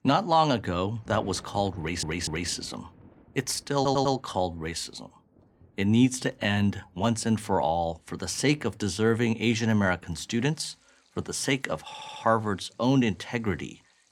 Not long ago, that was called racism. It's still called racism. It needs to end once and for all for the sake of deserving Asian American students, for the sake of Harvard's own integrity,